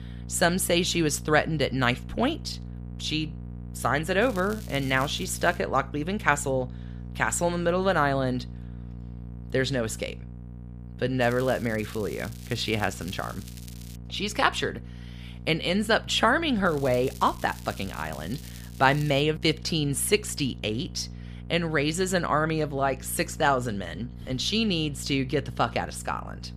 Some say she was threatened at knife point. She signs it over, and now she's stuck at Lockleven Castle, castle in the middle of an island. There's no escape, but never let Mary fool you because she has some charm. She's captured and ends up charming her way off that fucking island by May of 1568. And raises an army of like 6,000 men, and she needs to get the fuck out of Scotland.